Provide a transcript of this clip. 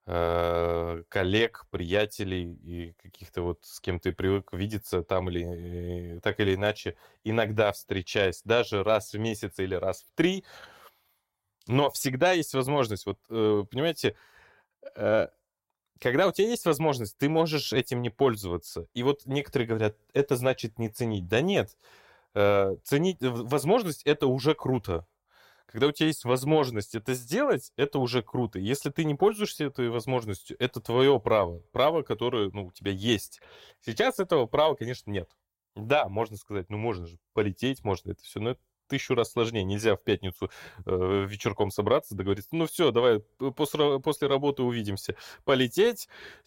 коллег, приятелей и каких-то вот с кем ты привык видеться там или так или иначе, иногда встречаясь даже раз в месяц или раз в три, но всегда есть возможность. Вот, понимаете, когда у тебя есть возможность, ты можешь этим не пользоваться. И вот некоторые говорят, это значит не ценить. Да нет, ценить возможность ⁇ это уже круто. Когда у тебя есть возможность это сделать, это уже круто. Если ты не пользуешься этой возможностью, это твое право. Право, которое ну, у тебя есть. Сейчас этого права, конечно, нет. Да, можно сказать, ну можно же полететь, можно это все, но это тысячу раз сложнее нельзя в пятницу вечерком собраться договориться ну все давай после работы увидимся полететь